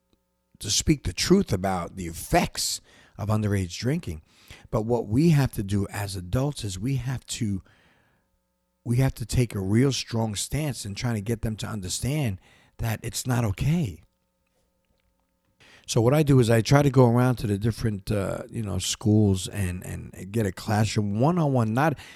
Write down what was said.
to speak the truth about the effects of underage drinking. But what we have to do as adults is we have to we have to take a real strong stance and trying to get them to understand that it's not okay. So what I do is I try to go around to the different uh, you know, schools and and get a classroom one on one. Not